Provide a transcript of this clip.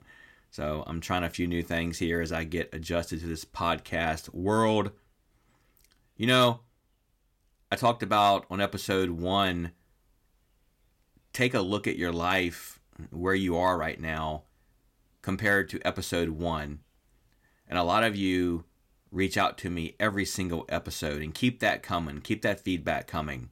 So, I'm trying a few new things here as I get adjusted to this podcast world. You know, I talked about on episode one take a look at your life, where you are right now compared to episode one. And a lot of you reach out to me every single episode and keep that coming, keep that feedback coming.